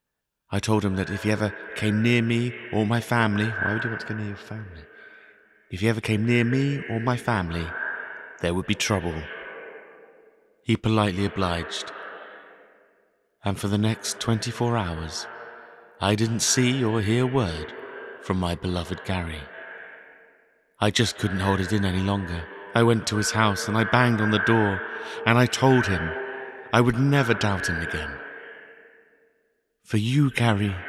I told him that if he ever came near me or my family, why would you want to go near your family? If he ever came near me or my family, there would be trouble. He politely obliged. And for the next 24 hours, I didn't see or hear a word from my beloved Gary. I just couldn't hold it in any longer. I went to his house and I banged on the door and I told him I would never doubt him again. For you, Gary,